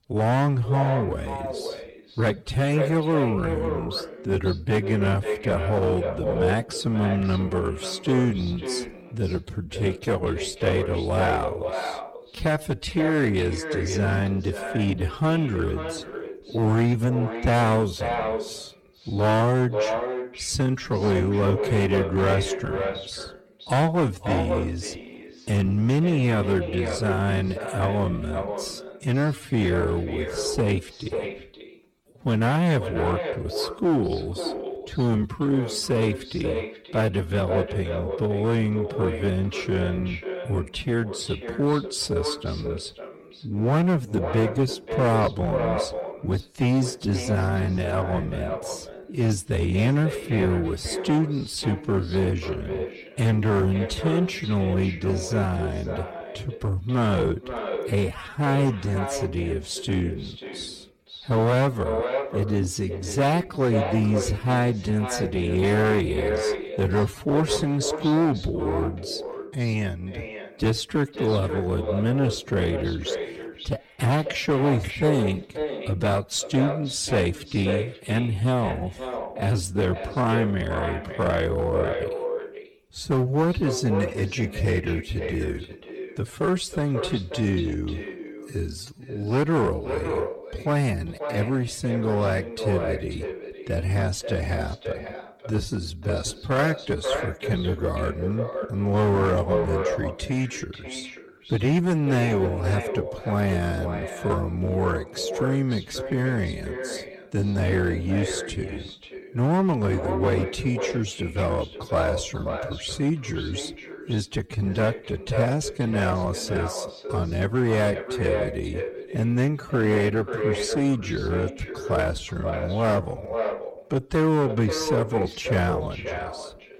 long hallways, rectangular rooms that are big enough to hold the maximum number of students that a particular state allows, cafeterias designed to feed hundreds or even thousands, large, centrally located restrooms. All of these and many other design elements interfere with safety. When I have worked with schools to improve safety by developing bullying prevention or tiered support systems, one of the biggest problems with these design elements is they interfere with student supervision and are intentionally designed to promote a high density of students. However, it is exactly these high density areas that are forcing school boards and district level administrators to actually think about student safety and health as their primary priority. So, what is an educator to do? The first thing to do is literally plan every single activity that has to happen. This is best practice for kindergarten and lower elementary teachers, but even they will have to plan for a more extreme experience than they are used to. Normally, the way teachers develop classroom procedures is to conduct a task analysis on every activity and then create a procedure at the classroom level. But there will be several challenges.